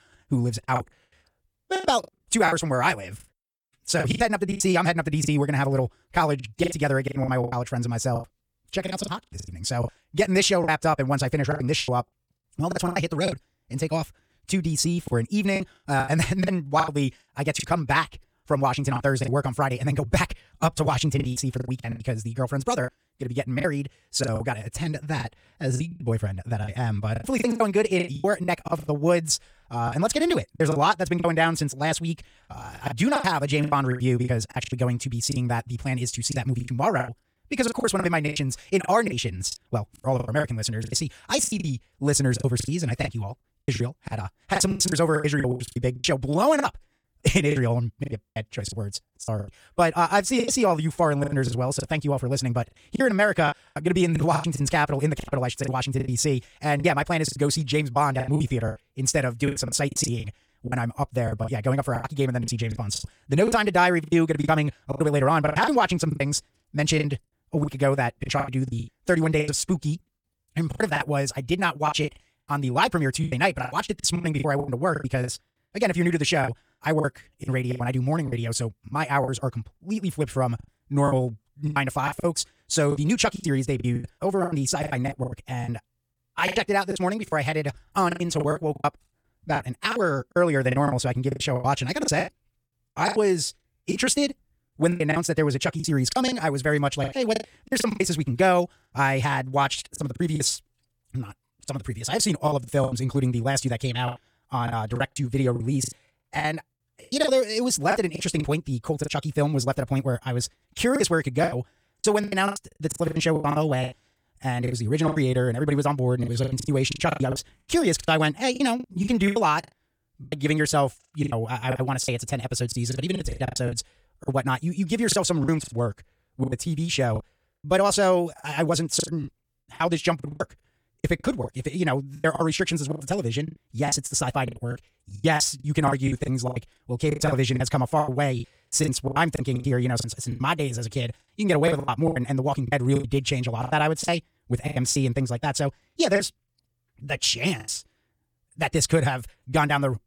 who lives out about two hours from where I live. So, he's heading up to DC. I'm heading up to DC. We're going to have a little college get together again. One of my old college friends and myself checking out some hockey this evening. So, getting this show wrapped up. And once I finish wrapping this show up, well, that's when I hit the road and take off to D.C. for an evening, uh, and, then, and then wildly I get to come back from Washington on Thursday, work on Friday, and then go back up to Washington D.C. for the weekend because the girlfriend's brother is gonna be getting married, so gotta attend that as the good boyfriend that I am. But hopefully things going good in your neck of the woods, uh, and let's get into it. There's a lot that's been going down since last week. Uh, I do not have a James Bond review because actually going to be seeing that. The plan is to see that movie tomorrow, because of course when I'm in my nations, in our nations. Well, for all of our American listeners, I see I see the listeners overseas, and I thank you all. Israel had uh, had some listeners over in Israel, which was pretty big. The show blowing up in Israel, and maybe a bad choice of words. Sorry but uh, I've seen, i see all of you foreign listeners as well so thank you all for listening but here in america i uh, going to be in the washington's capital in the capital i should say washington d.c and yeah my plan is to go see james bond at a movie theater instead of doing some sightseeing when i'm up there but yeah going up for a hockey game and then to see james bond so the no time to die review going to be coming a little bit later on but i have been watching some things mentioned a week ago that been trying to do the 31 days of spooky. And part of that was I did not watch it on the live premiere Tuesday night, but I watched it this morning before I went into work because, again, if you're new to the show, I work in radio and I do morning radio. So my hours are completely flipped from normal nine to five folks. So the new Chucky series debuted over on the Sci Fi network. And I checked it out this morning before I headed. On into work, woke up about an hour earlier than normal so I can give the show a watch. And I gotta say, I was interested when they announced that there was a Chucky series coming. I was very much like, "Hey, what? There's some places we can go." I had watched some of the previous, not some of the previous. I have seen all of the films, including the last two that came out on uh, direct to video release, and. You know, there it was left at an interesting point. The cult of Chucky film was left at a point where I was curious where it could go. So when they announced the television show was on the way and it was the original creator and everybody was on board and it was a continuation of Chucky. I was curious because I went, hey, you know, you can do a lot by giving yourself, you know, I, I want to say it's a 10 episode season, but even if it's eight episodes or whatnot, you you give yourself some room to work with a tv show but also i wasn't certain how this jump would work if it could work if it, you know there are restrictions as well to television yes it's the sci-fi network yes you can argue things like well cable television has come a far way since what i'm thinking here you know since since my days as a kid you can get away with a lot more and and the walking dead really did change a lot of that i would say with amc and things like that so yeah, there's the chance that this could have gone down the